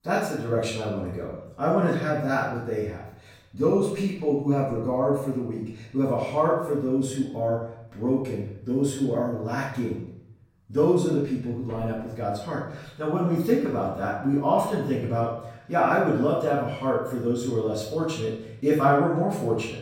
that's the direction I want to go. I want to have that, what they have. Those people who have regard for the weak, who have a heart for those who are broken, those who are lacking. Those are the people who line up with God's heart. Now, when we think about that, we often think about, yeah, I would love to have a heart for those who are less fortunate if I were more